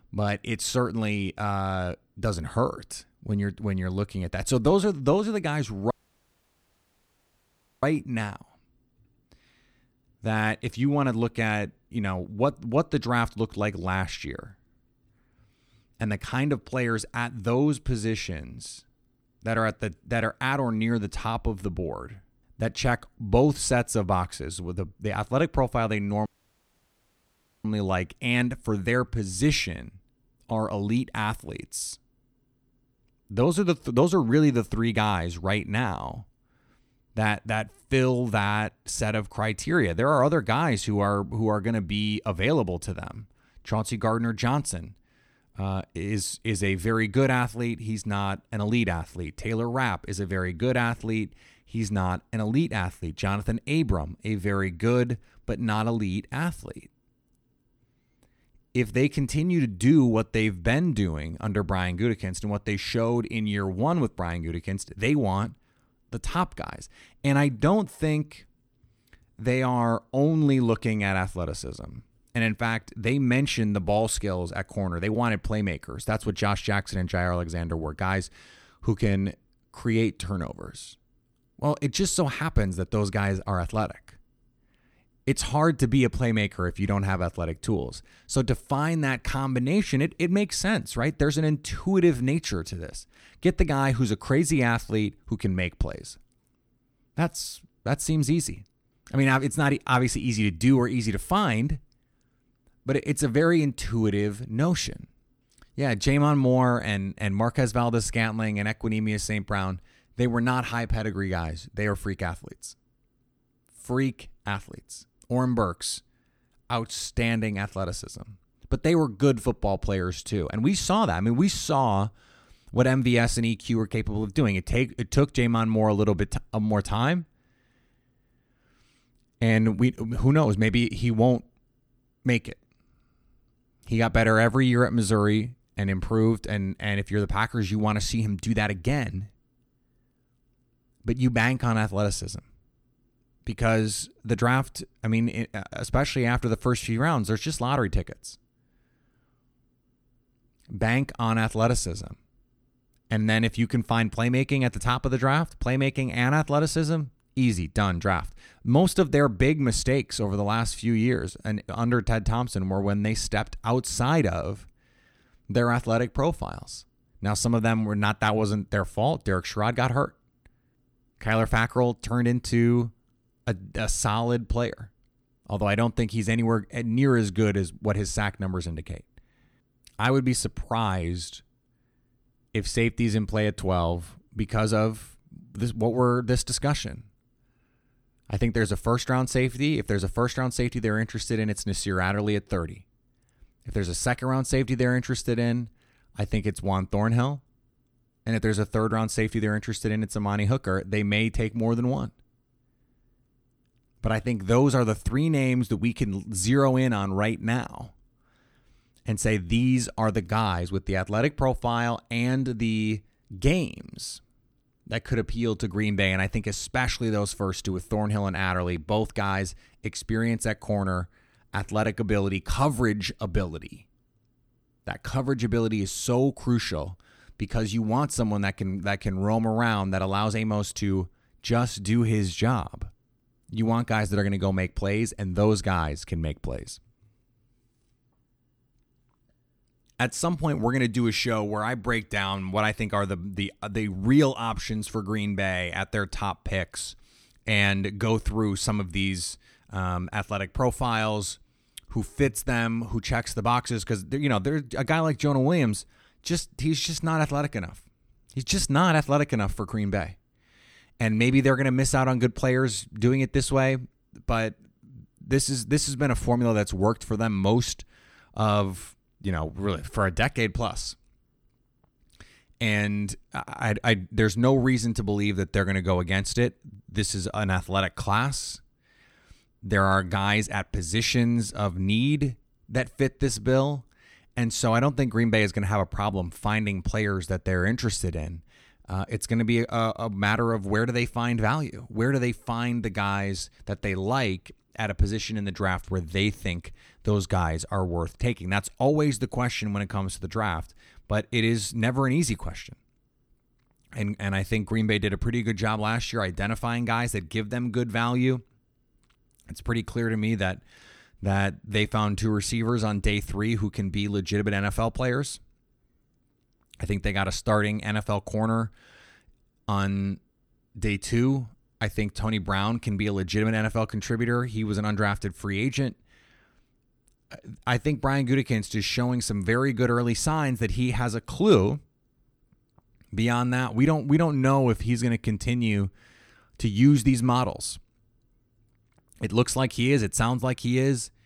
But it certainly uh, doesn't hurt when you're, when you're looking at that. So those are, those are the guys right now that if you want to look at, you know what, what the draft looked like last year, and the kind of players at those positions that are at, the, that are at or near the top of the board that check both sets of boxes with the, the athletic profile they normally like, and for their position are elite athletes. Those are, the th- those are really the three guys right now that that fill that set of criteria. There are other guys who are who are going to be available to them. Chauncey Gardner Johnson uh, is is a very good athlete. He's not an elite athlete. Taylor Rapp is a very good athlete. He's not an elite athlete. Jonathan Abram, a very good but not elite athlete. If they continue to do what they've been doing under Brian Gutekunst and what they showed in year one with Brian Gutekunst, they want the top guys, and I don't think they are only looking at athleticism. And in fact, they mentioned the ball skills at corner. They wanted playmakers. That's what Josh Jackson and Jair Alexander were—guys who can create turnovers. Well, it just so happens that those guys are athletic. It's hard to be a playmaker if you don't have athletic tools. So, to find that combination, it, it makes sense, right? There's an intuitive nature to this. Get the guy who's a crazy athlete who can make plays. That's, that seems easy. I mean, it's not obviously easy to do or easy to find, but it's a very intuitive notion. Yeah, Jamon Moore and, and Marquez Valdez Scantling and Equinemius St. Brown, they were not high pedigree guys. They are freak athletes. Freak athletes. Oren Burke's outstanding athleticism but they were good football players too and we saw that I mean we saw what MVS and EQ were capable of doing it take it took Jamon Moore a little bit t- uh, more time and we who knows maybe he won't make it he got better every year at Missouri and improved and and if you're the Packers you want to see him do that again but you Bank on athleticism because the draft, I mean, especially after the first few rounds, there's just lottery tickets. Bank on athleticism. and then if you can find playmaking at the top of the draft, playmaking and athleticism, easy done draft. Most of their big mistakes over the last few years and under Ted Thompson were when they stepped outside of their athletic profiles. Now, some of them were not that wasn't their fault. Derek Schrod got hurt. Kyler Fackerel turned into. A, a solid player, although I don't think he's anywhere near as good as what his sack numbers indicate. I would be surprised if safety's in play at twelve because of this, what were this discussion. I think there's a first round safety. If there's a first round safety they're interested in, it's Nasir Adderley at thirty. If there's a second round safety they're interested in, I think it's Juan Thornhill. And if there's a third round safety they're interested in, it's Imani Hooker. They may take more than one. But I think those are the three names that we can zero in on right now and say these are the guys with the athletic profile and the games that could appeal to Green Bay. And I think especially those first two with Thornhill and Adderley, both guys, experience at corner, athletic ability, coverage ability. That coverage ability is so crucial because you want someone that can, that can roam around that allows Amos to just do his job. You want guys that are going to go make plays, and those guys can make plays. At some point, we're going to do a show where I break down what I think are the the, the real options for Green Bay at their top picks, and go through some of these um, athletic profiles who fits them, who checks the boxes. Because you know, a guy like Jonah Williams. Just he's just not athletic enough. He's just not athletic enough for Green Bay. And maybe they're going to miss out on good players doing it this way, but this is this has been a formula that's worked for them most, of you know, really for a decade plus. And I, I, I, there's no reason to believe that they're going to go against it. This is an athletic class. There are guys at positions of need that fit this bill, and so I don't think Green Bay is going to have a problem finding players that they're interested in. Uh, it's going to be a, a matter of where do they find value, where do they find the guys that they like at a position in the draft where they think those guys are worth taking. That's always the question when it comes to the draft, but it is never an easy question. And and I think Green Bay did a pretty good job last year identifying guys that give them good value. It's pretty clear to me that that they found two receivers on day three who can be legitimate NFL players. I think they got a starting NFL corner on day 2. I think Tony Brown can be a legitimate NFL contributor. He was an undrafted free agent. I think Brian Gutekins is showing some very good early signs that he has a clue. Beyond that, we don't we don't know if he's going to continue to use these models. It looks like he is. It sounds like he is.